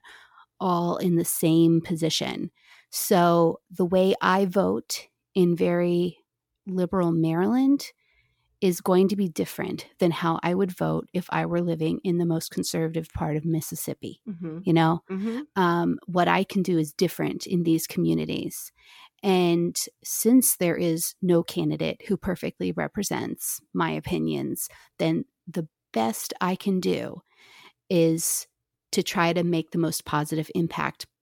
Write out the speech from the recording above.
all in the same position so the way i vote in very liberal maryland is going to be different than how I would vote if I were living in the most conservative part of Mississippi. Mm-hmm. You know, mm-hmm. um, what I can do is different in these communities. And since there is no candidate who perfectly represents my opinions, then the best I can do is to try to make the most positive impact